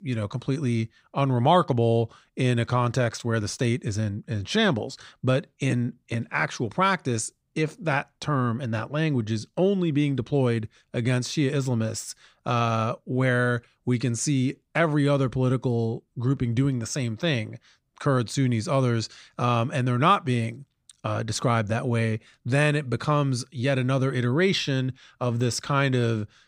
you know completely unremarkable in a context where the state is in in shambles. But in in actual practice, if that term and that language is only being deployed against Shia Islamists, uh, where we can see every other political grouping doing the same thing, Kurds, Sunnis, others, um, and they're not being uh, described that way, then it becomes yet another iteration of this kind of.